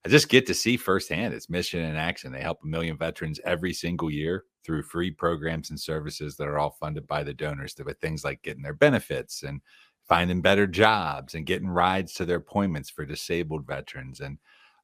i just get to see firsthand its mission and action they help a million veterans every single year through free programs and services that are all funded by the donors but things like getting their benefits and Finding better jobs and getting rides to their appointments for disabled veterans and